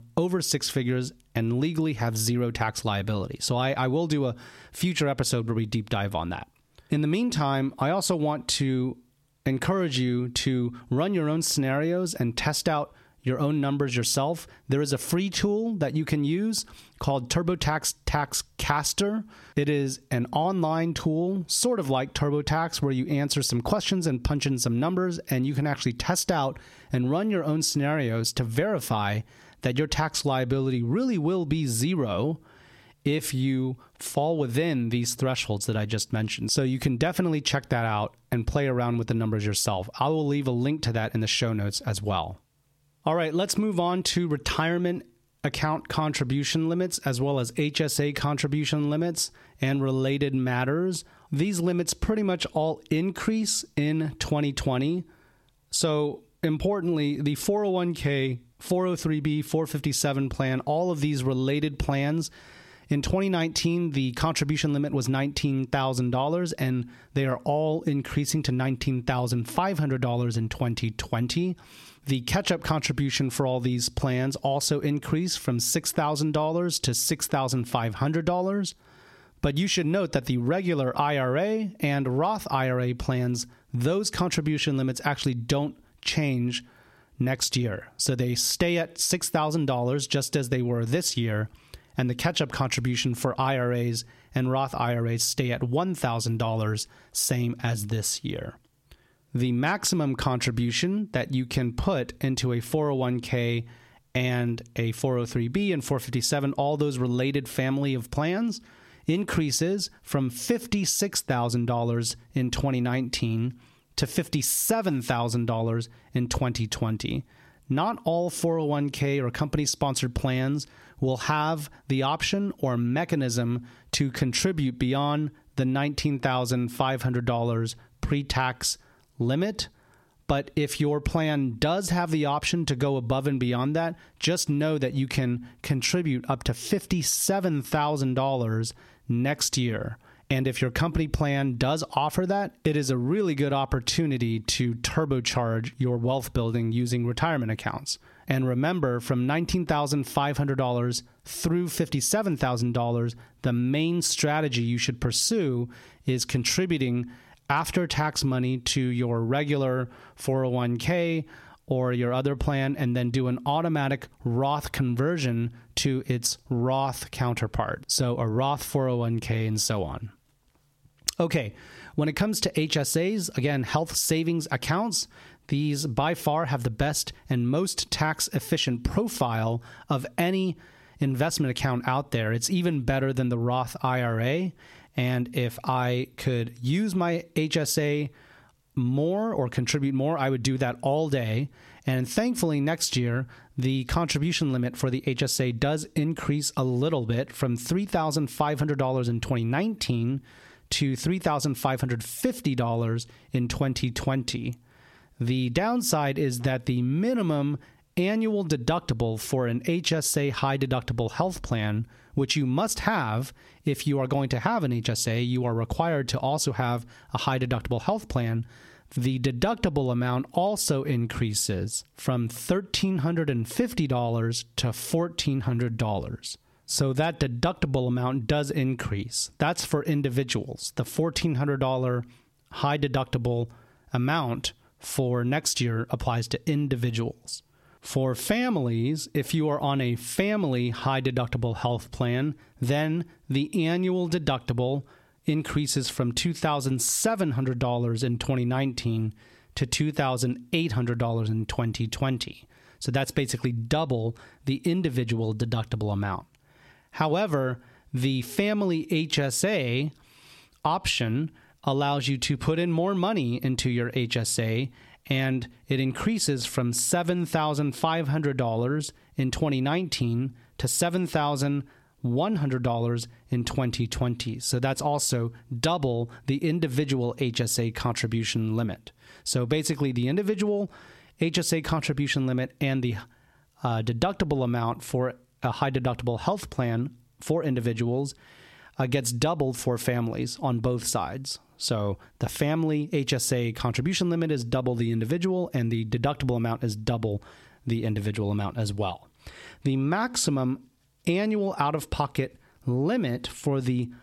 over six figures. And legally have zero tax liability. So, I, I will do a future episode where we deep dive on that. In the meantime, I also want to encourage you to run your own scenarios and test out your own numbers yourself. There is a free tool that you can use called TurboTax Tax Caster. It is an online tool, sort of like TurboTax, where you answer some questions and punch in some numbers and you can actually test out and run your own scenarios to verify. That your tax liability really will be zero if you fall within these thresholds that I just mentioned. So you can definitely check that out and play around with the numbers yourself. I will leave a link to that in the show notes as well. All right, let's move on to retirement account contribution limits as well as HSA contribution limits and related matters. These limits pretty much all increase in 2020. So importantly, the 401k. 403B, 457 plan, all of these related plans. In 2019, the contribution limit was $19,000 and they are all increasing to $19,500 in 2020. The catch up contribution for all these plans also increased from $6,000 to $6,500. But you should note that the regular IRA and Roth IRA plans, those contribution limits actually don't change. Next year. So they stay at $6,000 just as they were this year. And the catch up contribution for IRAs and Roth IRAs stay at $1,000, same as this year. The maximum contribution that you can put into a 401k and a 403b and 457, all those related family of plans, increases from $56,000 in 2019. To $57,000 in 2020. Not all 401k or company sponsored plans will have the option or mechanism to contribute beyond the $19,500 pre tax limit. But if your plan does have the option to go above and beyond that, just know that you can contribute up to $57,000 next year. And if your company plan does offer that, it is a really good opportunity to turbocharge your wealth building using retirement accounts. And remember, from $19,500 through $57,000, the main strategy you should pursue is contributing after tax money to your regular 401k or your other plan, and then do an automatic Roth conversion to its Roth counterpart. So a Roth 401k, and so on. Okay, when it comes to HSAs, again, health savings accounts, these by far have the best and most tax efficient profile of any investment account out there. It's even better than the Roth IRA. And if I could use my HSA more or contribute more, I would do that all day. And thankfully, next year, the contribution limit for the HSA does increase a little bit from $3,500 in 2019. To $3,550 in 2020. The downside is that the minimum annual deductible for an HSA high deductible health plan, which you must have if you are going to have an HSA, you are required to also have a high deductible health plan, the deductible amount also increases from $1,350 to $1,400. So, that deductible amount does increase. That's for individuals. The $1,400 high deductible amount for next year applies to individuals. For families, if you are on a family high deductible health plan, then the annual deductible increases from $2,700 in 2019 to $2,800 in 2020. So, that's basically double the individual deductible amount. However, the family HSA option allows you to put in more money into your HSA and it increases from $7,500 in 2019 to $7,100 in 2020. So that's also double the individual HSA contribution limit. So basically, the individual HSA contribution limit and the uh, deductible amount for a high deductible health plan for individuals uh, gets doubled for families on both sides. So the family HSA contribution limit is double the individual, and the deductible amount is double the individual amount as well. The maximum annual out of pocket limit for the